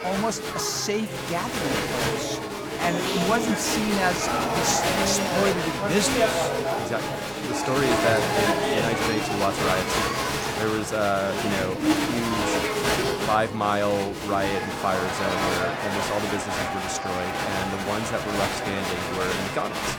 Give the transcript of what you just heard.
almost a safe gathering place and it wasn't seen as this exploitative business exactly the story is that in the 1992 watts riots there was a you know a huge 5 mile riot and fire zone where almost all the businesses were destroyed and the ones that were left standing were the mcdonald's